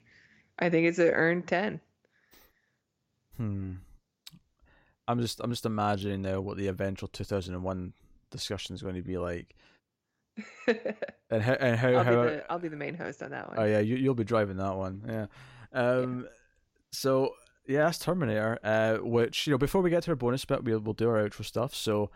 I think it's an earned ten. Hmm. I'm just, I'm just imagining now what the eventual 2001 discussion is going to be like. and how, and how, I'll, be how the, I'll be the main host on that one. Oh yeah, you, you'll be driving that one. Yeah. Um. Yeah. So yeah, that's Terminator. Uh, which you know, before we get to our bonus bit, we, we'll do our outro stuff. So,